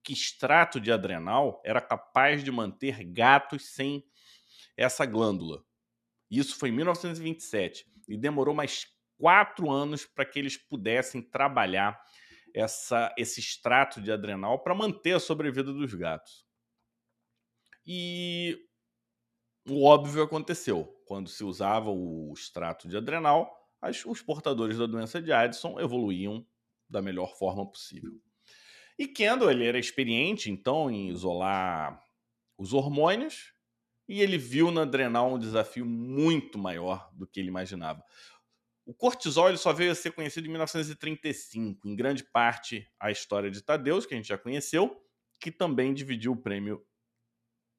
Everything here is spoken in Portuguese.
que extrato de adrenal era capaz de manter gatos sem essa glândula. Isso foi em 1927 e demorou mais quatro anos para que eles pudessem trabalhar essa, esse extrato de adrenal para manter a sobrevida dos gatos. E o óbvio aconteceu: quando se usava o extrato de adrenal, as, os portadores da doença de Addison evoluíam da melhor forma possível. E Kendall, ele era experiente então em isolar os hormônios e ele viu na adrenal um desafio muito maior do que ele imaginava. O cortisol ele só veio a ser conhecido em 1935, em grande parte a história de Tadeus, que a gente já conheceu, que também dividiu o prêmio